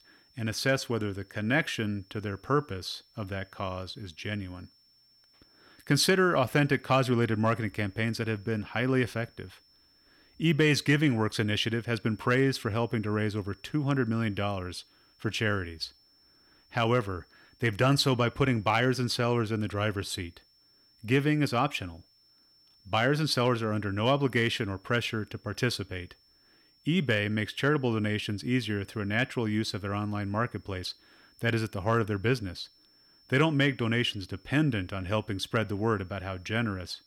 and assess whether the connection to their purpose of that cause is genuine consider authentic cause related marketing campaigns that have been highly effective ebay's giving works initiative has been praised for helping to raise over two hundred million dollars for charities however they've done so by putting buyers and sellers in the driver's seat. giving is optional buyers and sellers are under no obligation or pressure to participate ebay makes charitable donations easier through a natural use of their online marketplace that is at the heart of their business. They don't make donations dependent on helping spread the word about how generous